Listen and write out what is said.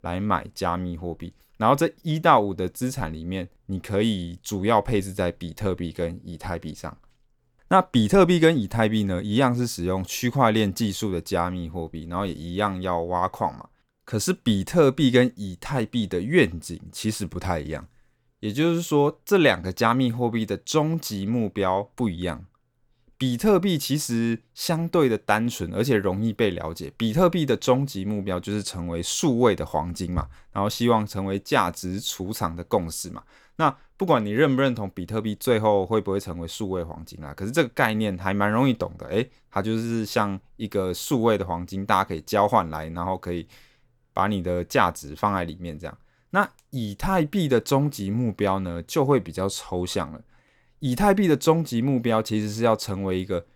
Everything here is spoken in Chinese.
来买加密货币。然后这一到五的资产里面，你可以主要配置在比特币跟以太币上。那比特币跟以太币呢，一样是使用区块链技术的加密货币，然后也一样要挖矿嘛。可是比特币跟以太币的愿景其实不太一样，也就是说这两个加密货币的终极目标不一样。比特币其实相对的单纯，而且容易被了解。比特币的终极目标就是成为数位的黄金嘛，然后希望成为价值储藏的共识嘛。那不管你认不认同，比特币最后会不会成为数位黄金啊？可是这个概念还蛮容易懂的，诶，它就是像一个数位的黄金，大家可以交换来，然后可以把你的价值放在里面这样。那以太币的终极目标呢，就会比较抽象了。以太币的终极目标其实是要成为一个